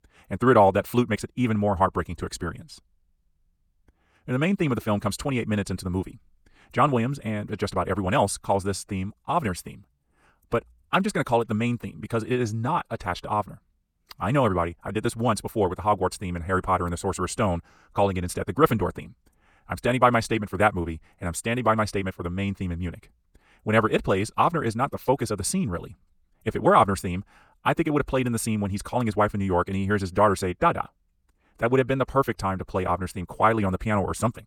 And through it all, that flute makes it even more heartbreaking to experience. And the main theme of the film comes twenty-eight minutes into the movie. John Williams and just about everyone else calls this theme Avner's theme but i'm just going to call it the main theme because it is not attached to avner i know everybody i did this once before with the hogwarts theme in harry potter and the sorcerer's stone calling it instead the gryffindor theme i'm standing by my statement for that movie and i'm standing by my statement for the main theme in munich whenever it plays avner is not the focus of the scene really if it were avner's theme I think it would have played in the scene when he's calling his wife in New York and he hears his daughter say, Dada. That would have been the perfect time to play Avner's theme quietly on the piano or something.